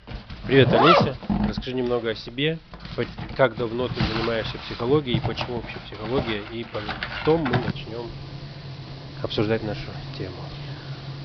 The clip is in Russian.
Привет, Олеся. Расскажи немного о себе. Как давно ты занимаешься психологией и почему вообще психология и том, мы начнем обсуждать нашу тему.